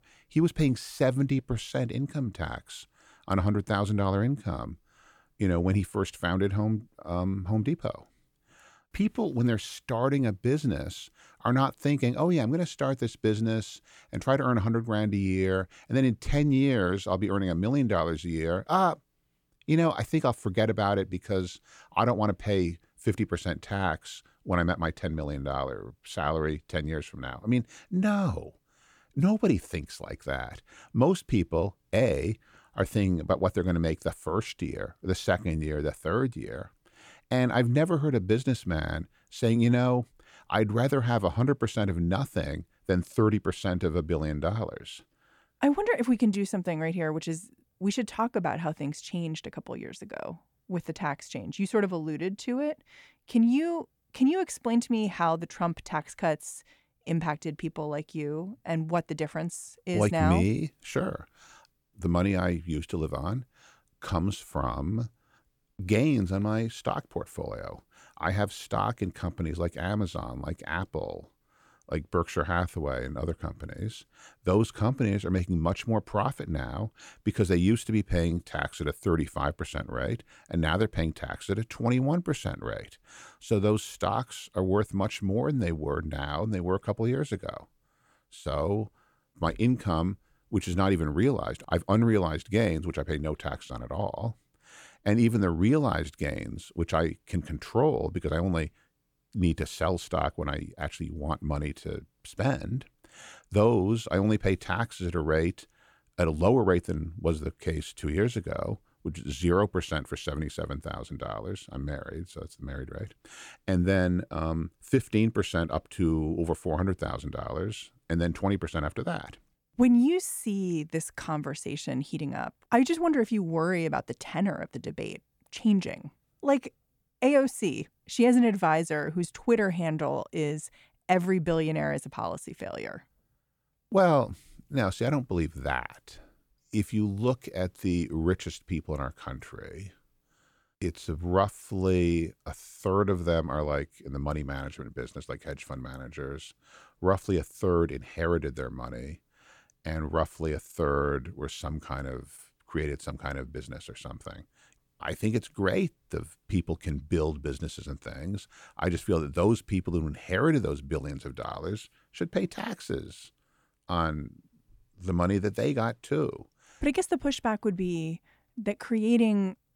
He was paying seventy percent income tax on a hundred thousand dollar income, you know, when he first founded Home um, Home Depot. People, when they're starting a business, are not thinking, "Oh yeah, I'm going to start this business and try to earn a hundred grand a year, and then in ten years I'll be earning a million dollars a year." Ah. Uh, you know, I think I'll forget about it because I don't want to pay 50% tax when I'm at my $10 million salary 10 years from now. I mean, no, nobody thinks like that. Most people, A, are thinking about what they're going to make the first year, the second year, the third year. And I've never heard a businessman saying, you know, I'd rather have a 100% of nothing than 30% of a billion dollars. I wonder if we can do something right here, which is. We should talk about how things changed a couple years ago with the tax change. You sort of alluded to it. Can you, can you explain to me how the Trump tax cuts impacted people like you and what the difference is like now? Like Me? Sure. The money I used to live on comes from gains on my stock portfolio. I have stock in companies like Amazon, like Apple like Berkshire Hathaway and other companies, those companies are making much more profit now because they used to be paying tax at a 35% rate, and now they're paying tax at a 21% rate. So those stocks are worth much more than they were now than they were a couple of years ago. So my income, which is not even realized, I've unrealized gains, which I pay no tax on at all, and even the realized gains, which I can control because I only need to sell stock when i actually want money to spend those i only pay taxes at a rate at a lower rate than was the case two years ago which is 0% $77, zero percent for seventy seven thousand dollars i'm married so that's the married rate and then um fifteen percent up to over four hundred thousand dollars and then twenty percent after that when you see this conversation heating up i just wonder if you worry about the tenor of the debate changing like aoc she has an advisor whose Twitter handle is Every Billionaire is a Policy Failure. Well, now, see, I don't believe that. If you look at the richest people in our country, it's roughly a third of them are like in the money management business, like hedge fund managers. Roughly a third inherited their money, and roughly a third were some kind of created some kind of business or something. I think it's great that people can build businesses and things. I just feel that those people who inherited those billions of dollars should pay taxes on the money that they got too. But I guess the pushback would be that creating